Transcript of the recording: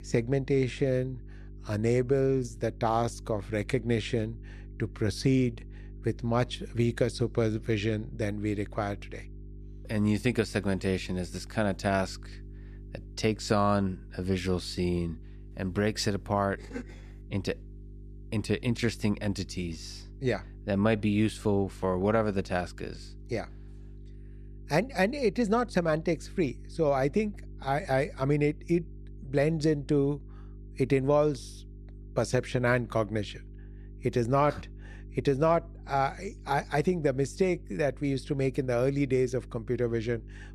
segmentation enables the task of recognition to proceed with much weaker supervision than we require today and you think of segmentation as this kind of task that takes on a visual scene and breaks it apart into into interesting entities yeah that might be useful for whatever the task is yeah and, and it is not semantics free. So I think, I, I, I mean, it, it blends into, it involves perception and cognition. It is not, it is not uh, I, I think the mistake that we used to make in the early days of computer vision